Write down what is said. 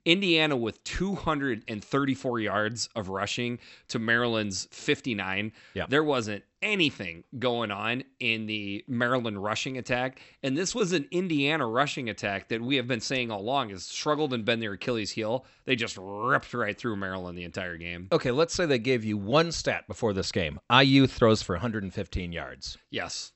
Indiana with 234 yards of rushing to Maryland's 59, yep. there wasn't. Anything going on in the Maryland rushing attack, and this was an Indiana rushing attack that we have been saying all along has struggled and been their Achilles heel, they just ripped right through Maryland the entire game. Okay, let's say they gave you one stat before this game IU throws for 115 yards. Yes,